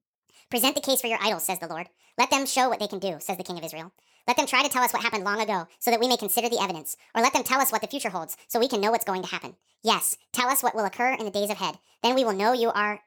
Present the case for your idols, says the Lord. Let them show what they can do, says the King of Israel. Let them try to tell us what happened long ago, so that we may consider the evidence. Or let them tell us what the future holds, so we can know what's going to happen. Yes, tell us what will occur in the days ahead. Then we will know you are